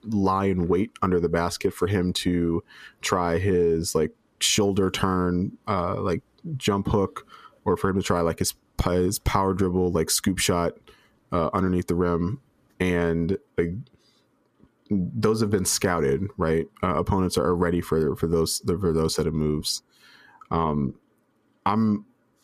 lie in wait under the basket for him to try his like shoulder turn uh, like jump hook or for him to try like his power dribble like scoop shot uh underneath the rim and like, those have been scouted right uh, opponents are ready for for those for those set of moves um i'm